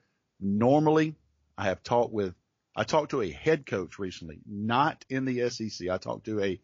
Normally, I have talked with, I talked to a head coach recently, not in the SEC. I talked to a